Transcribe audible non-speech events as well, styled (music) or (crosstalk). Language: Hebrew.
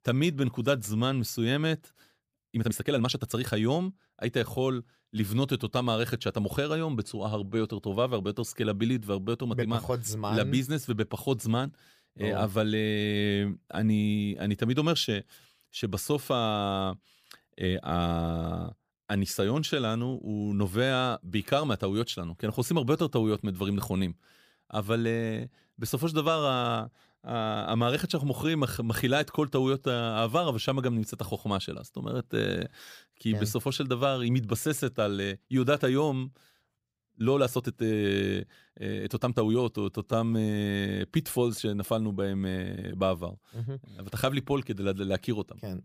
תמיד בנקודת זמן מסוימת אם אתה מסתכל על מה שאתה צריך היום היית יכול לבנות את אותה מערכת שאתה מוכר היום בצורה הרבה יותר טובה והרבה יותר סקלבילית והרבה יותר מתאימה לביזנס ובפחות זמן. (אז) (אז) אבל אני אני תמיד אומר ש, שבסוף ה, ה, הניסיון שלנו הוא נובע בעיקר מהטעויות שלנו כי אנחנו עושים הרבה יותר טעויות מדברים נכונים אבל בסופו של דבר המערכת שאנחנו מוכרים מכילה את כל טעויות העבר אבל שם גם נמצאת החוכמה שלה זאת אומרת כי (אז) בסופו של דבר היא מתבססת על יהודת היום. לא לעשות את, את אותם טעויות או את אותם פיטפולס שנפלנו בהם בעבר. Mm-hmm. אבל אתה חייב ליפול כדי להכיר אותם. כן,